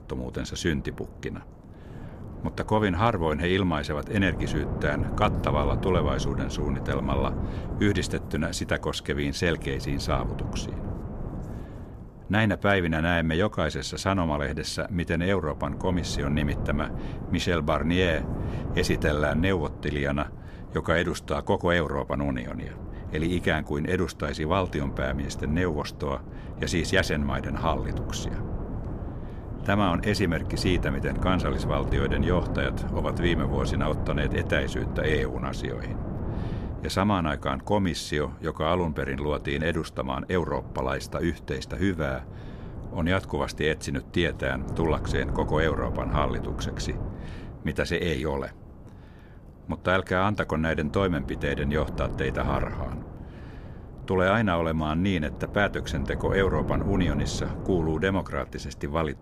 syntipukkina mutta kovin harvoin he ilmaisevat energisyyttään kattavalla tulevaisuuden suunnitelmalla yhdistettynä sitä koskeviin selkeisiin saavutuksiin. Näinä päivinä näemme jokaisessa sanomalehdessä, miten Euroopan komission nimittämä Michel Barnier esitellään neuvottelijana, joka edustaa koko Euroopan unionia, eli ikään kuin edustaisi valtionpäämiesten neuvostoa ja siis jäsenmaiden hallituksia. Tämä on esimerkki siitä, miten kansallisvaltioiden johtajat ovat viime vuosina ottaneet etäisyyttä EU-asioihin. Ja samaan aikaan komissio, joka alunperin luotiin edustamaan eurooppalaista yhteistä hyvää, on jatkuvasti etsinyt tietään tullakseen koko Euroopan hallitukseksi, mitä se ei ole. Mutta älkää antako näiden toimenpiteiden johtaa teitä harhaan tulee aina olemaan niin, että päätöksenteko Euroopan unionissa kuuluu demokraattisesti